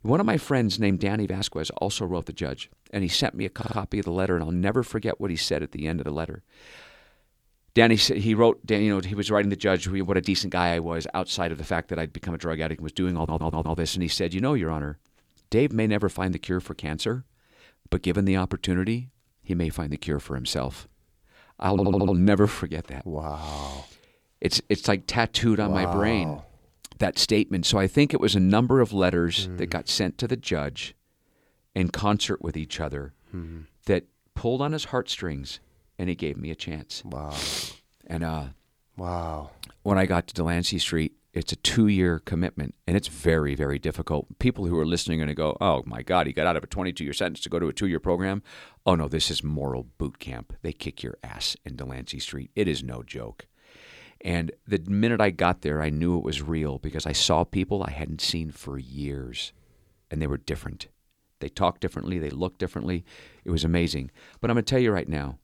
one of my friends named danny vasquez also wrote the judge and he sent me a copy of the letter and i'll never forget what he said at the end of the letter Danny said he wrote, Danny, you know, he was writing the judge what a decent guy I was outside of the fact that I'd become a drug addict and was doing all this and he said, "You know, your honor, Dave may never find the cure for cancer, but given the opportunity, he may find the cure for himself." I'll never forget that. Wow. It's it's like tattooed on wow. my brain that statement. So I think it was a number of letters mm. that got sent to the judge in concert with each other mm. that pulled on his heartstrings and he gave me a chance. Wow. And uh, wow! When I got to Delancey Street, it's a two-year commitment, and it's very, very difficult. People who are listening are gonna go, "Oh my God, he got out of a 22-year sentence to go to a two-year program." Oh no, this is moral boot camp. They kick your ass in Delancey Street. It is no joke. And the minute I got there, I knew it was real because I saw people I hadn't seen for years, and they were different. They talked differently. They looked differently. It was amazing. But I'm gonna tell you right now,